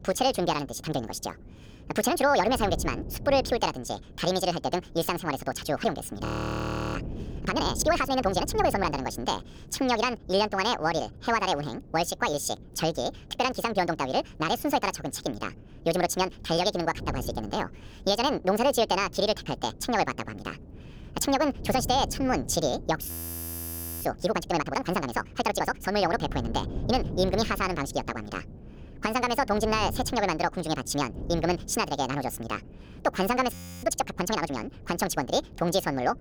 부채를 준비하라는 뜻이 담겨 있는 것이죠. 부채는 주로 여름에 사용됐지만 숯불을 피울 때라든지 다리미질을 할때등 일상생활에서도 자주 활용됐습니다. 반면에 12월 하순에 있는 동지에는 책력을 선물한다는 것인데, 책력이란 1년 동안의 월일, 해와 달의 운행, 월식과 일식, 절기, 특별한 기상 변동 따위를 날의 순서에 따라 적은 책입니다. 요즘으로 치면 달력의 기능과 같다고 할수 있겠는데요. 예전엔 농사를 지을 때나 길이를 택할 때 책력을 봤다고 합니다. 책력은 조선시대의 천문, 지리, 역수, 기후 관측 등을 맡아보던 관상감에서 활자로 찍어서 선물용으로 배포했는데, 이는 임금이 하사하는 방식이었다고 합니다. 관상감에서 동짓날 새 책력을 만들어 궁중에 바치면 임금은 신하들에게 나눠줬습니다. 또 관상감에서도 직접 각 관청에 나눠주면 관청 직원들이 동지 선물로